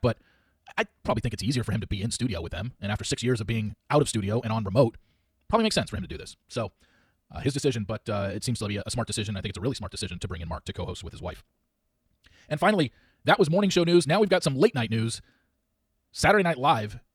But I probably think it's easier for him to be in studio with them. And after six years of being out of studio and on remote, probably makes sense for him to do this. So. Uh, his decision but uh, it seems to be a, a smart decision and i think it's a really smart decision to bring in mark to co-host with his wife and finally that was morning show news now we've got some late night news saturday night live